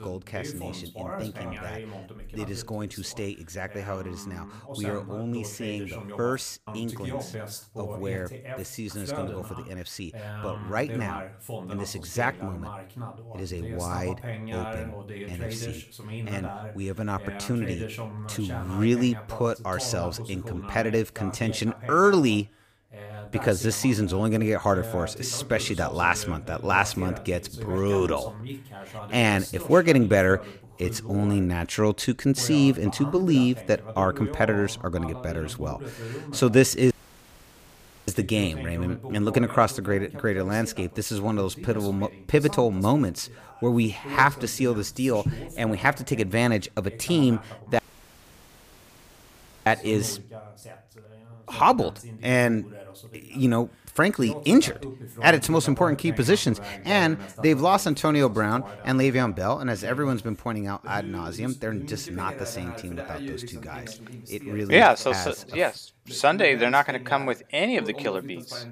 Gold Cast Nation, in thinking that it is going to stay exactly how it is now. We are only seeing the first inklings of where this season is going to go for the NFC. But right now, in this exact moment, it is a wide open NFC. And we have an opportunity to really put ourselves in competitive contention early because this season's only gonna get harder for us, especially that last month. That last month gets brutal. And if we're getting better, it's only natural to conceive and to believe that our competitors are going to get better as well. So, this is the game, Raymond. And looking across the greater, greater landscape, this is one of those pivotal moments where we have to seal this deal and we have to take advantage of a team that is hobbled and, you know, frankly, injured. At its most important key positions, and they've lost Antonio Brown and Le'Veon Bell. And as everyone's been pointing out ad nauseum, they're just not the same team without those two guys. It really, yeah. So, has so yes, f- Sunday they're not going to come with any of the killer beats.